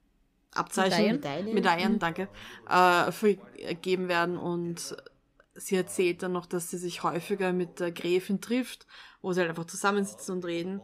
Abzeichen Medaillen. Medaillen danke für äh, gegeben werden und sie erzählt dann noch dass sie sich häufiger mit der Gräfin trifft wo sie halt einfach zusammensitzen und reden